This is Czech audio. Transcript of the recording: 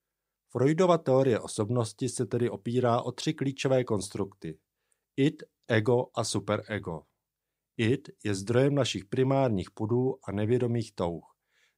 Freudova teorie osobnosti se tedy opírá o tři klíčové konstrukty: IT, EGO a SuperEGO. IT je zdrojem našich primárních pudů a nevědomých touh.